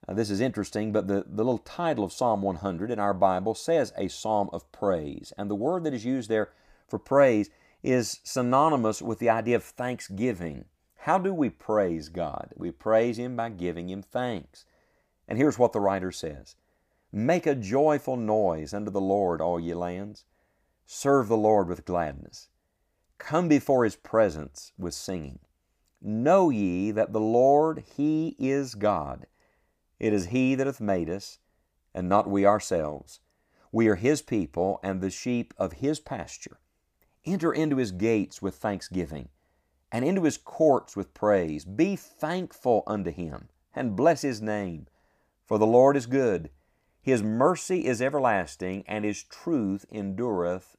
uh, this is interesting, but the, the little title of Psalm 100 in our Bible says a psalm of praise. And the word that is used there for praise is synonymous with the idea of thanksgiving. How do we praise God? We praise Him by giving Him thanks. And here's what the writer says. Make a joyful noise unto the Lord, all ye lands. Serve the Lord with gladness. Come before his presence with singing. Know ye that the Lord he is God. It is he that hath made us, and not we ourselves. We are his people, and the sheep of his pasture. Enter into his gates with thanksgiving, and into his courts with praise. Be thankful unto him, and bless his name. For the Lord is good. His mercy is everlasting and His truth endureth